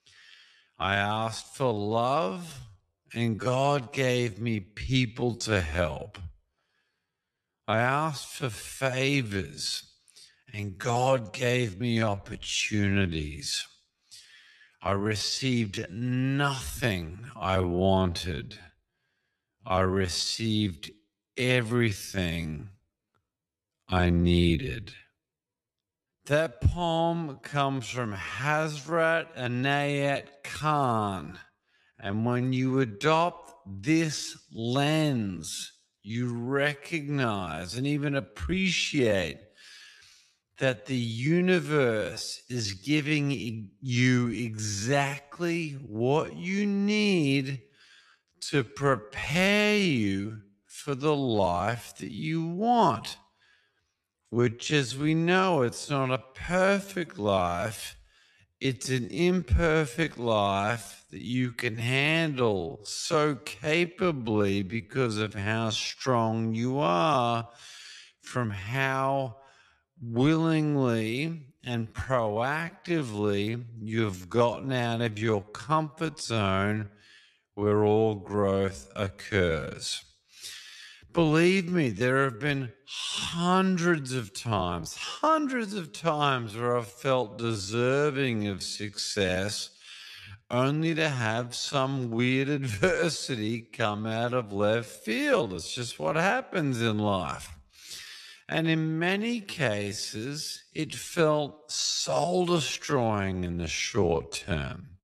I asked for love, and God gave me people to help. I asked for favors, and God gave me opportunities. I received nothing I wanted, I received everything I needed. That poem comes from Hazrat Anayat Khan. And when you adopt this lens, you recognize and even appreciate that the universe is giving you exactly what you need to prepare you for the life that you want. Which, as we know, it's not a perfect life, it's an imperfect life that you can handle so capably because of how strong you are, from how Willingly and proactively, you have gotten out of your comfort zone where all growth occurs. Believe me, there have been hundreds of times, hundreds of times where I've felt deserving of success only to have some weird adversity come out of left field. It's just what happens in life. And in many cases, it felt soul destroying in the short term.